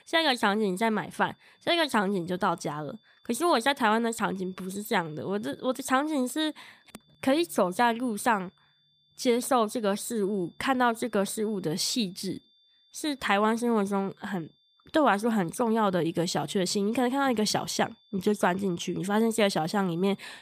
下一个场景在买饭，下一个场景就到家了。可是我在台湾的场景不是这样的，我的我的场景是可以走在路上，接受这个事物，看到这个事物的细致，是台湾生活中很。对我来说很重要的一个小确幸。你可能看到一个小巷，你就钻进去，你发现这个小巷里面